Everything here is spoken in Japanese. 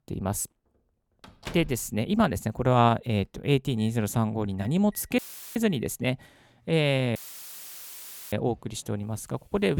ています。でですね、今ですね、これはえーと AT2035 に何もつけずにですね、えー、お送りしておりますが、ここでウ